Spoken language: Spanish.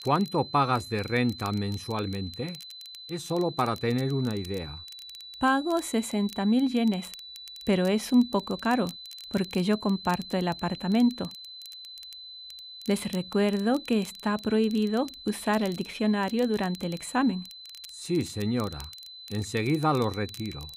¿Cuánto pagas de renta mensualmente? Es solo para tener una idea. Pago mil yenes, pero es un poco caro porque yo comparto el apartamento. Les recuerdo que está prohibido usar el diccionario durante el examen. Sí, señora, enseguida lo retiro.